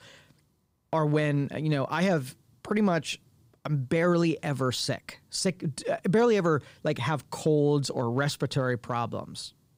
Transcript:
are when you know, I have pretty much I'm barely ever sick, sick, barely ever like have colds or respiratory problems